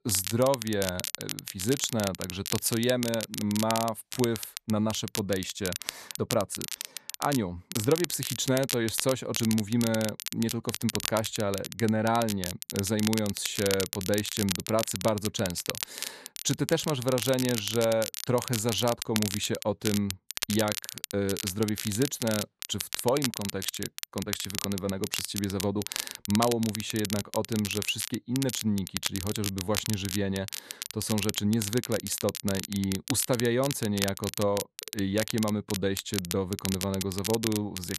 zdrowie fizyczne, także to, co jemy, ma wpływ na nasze podejście do pracy. Aniu, zdrowie psychiczne to jest coś, o czym mówimy nie tylko w tym podcaście, ale generalnie zajmując się podejściem do pracy bardzo często. Czy Ty też masz wrażenie, że trochę za rzadko mówi się o tym, jak zdrowie fizyczne, czy w twoim kontekście, kontekście wykonywanego przez Ciebie zawodu, mało mówi się jednak o tym, że wszystkie inne czynniki, czyli chociażby właśnie żywienie, to są rzeczy niezwykle istotne i ustawiające niejako to, jakie mamy podejście do wykonywanego zawodu, z